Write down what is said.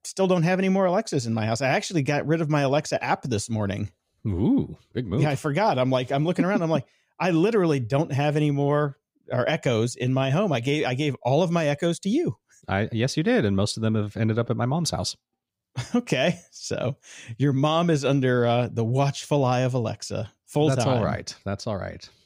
still don't have any more alexa's in my house i actually got rid of my alexa app this morning ooh big move. Yeah, i forgot i'm like i'm looking around i'm like i literally don't have any more our echoes in my home i gave i gave all of my echoes to you i yes you did and most of them have ended up at my mom's house okay so your mom is under uh the watchful eye of alexa that's time. all right. That's all right.